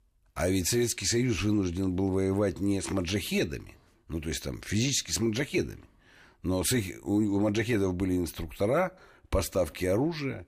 А ведь Советский Союз вынужден был воевать не с маджахедами, ну, то есть, там, физически с маджахедами. Но с их, у, у маджахедов были инструктора, поставки оружия,